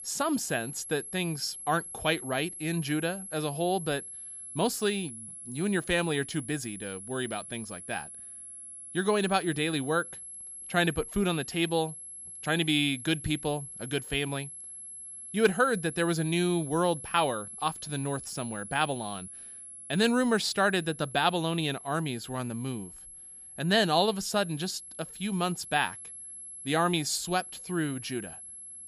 some sense that things aren't quite right in Judah as a whole, but mostly you and your family are too busy to worry about things like that. You're going about your daily work, trying to put food on the table, trying to be good people, a good family. You had heard that there was a new world power off to the north somewhere, Babylon. And then rumors started that the Babylonian armies were on the move. And then, all of a sudden, just a few months back, the armies swept through Judah.